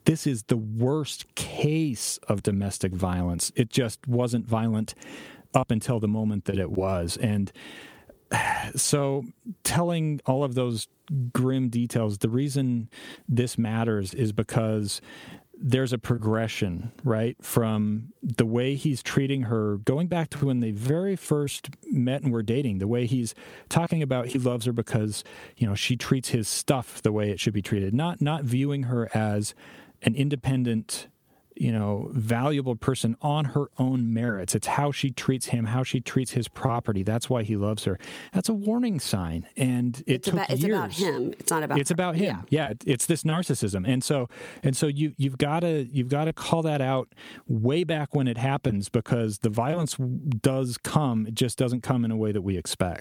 this is the worst case of domestic violence. It just wasn't violent up until the moment that it was. And, so telling all of those grim details the reason this matters is because there's a progression right from the way he's treating her going back to when they very first met and were dating the way he's talking about he loves her because you know she treats his stuff the way it should be treated not not viewing her as an independent you know valuable person on her own merits it's how she treats him how she treats his property that's why he loves her that's a warning sign and it it's, took about, years. it's about him it's not about, it's about him yeah, yeah it, it's this narcissism and so and so you, you've got to you've got to call that out way back when it happens because the violence does come it just doesn't come in a way that we